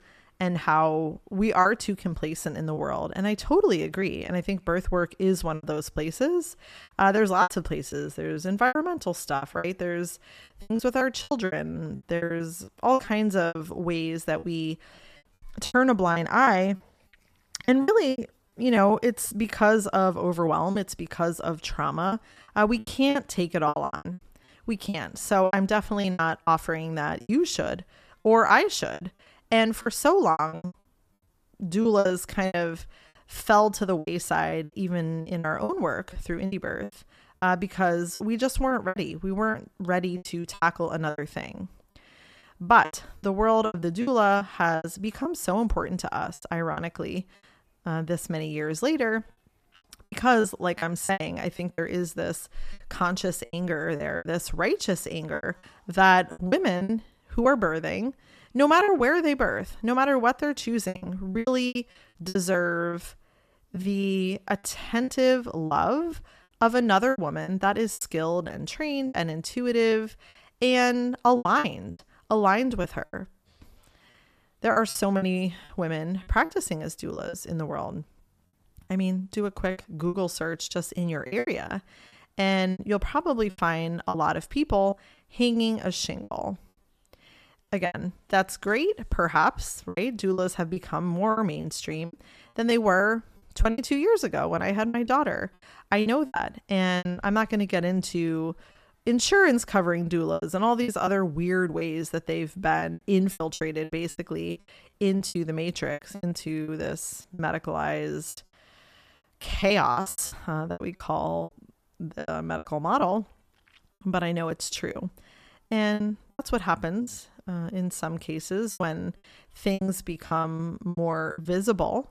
and how we are too complacent in the world. And I totally agree. And I think birth work is one of those places. Uh, there's lots of places. There's environmental stuff, right? There's things with our children. There's all kinds of ways that we. Turn a blind eye, and really, you know, it's because of overwhelm. It's because of trauma. Uh, we can't take it all on. We can't. So I'm definitely not offering that you should, or I should. And for so long, doulas kind of fell to the wayside, even in our own work through indie birth, uh, because we just weren't ready. We weren't ready to tackle another thing. But the world of the doula has become so important to us, ironically, uh, this many years later, because, like I'm saying, I think there is this conscious anger there, this righteous anger that women who are birthing, no matter where they birth, no matter what they're choosing, really deserve the attentive love of another woman that is skilled and trained and intuitive and aligned. Aligned with her. There are so many women practicing as doulas in the world. I mean, do a quick Google search just in your area, and you'll probably find a lot of people hanging a shingle. Again, that's great, perhaps, right? Doulas have become more mainstream than they were 22 years ago when I had my daughter. I know that, and I'm not going to get into Insurance covering doulas and all these other weird ways that they've been infiltrated basically into the matrix, into this medicalized chaos uh, that we call the medical model. But I know it's true. And that's what happens uh, in some cases when things become more visible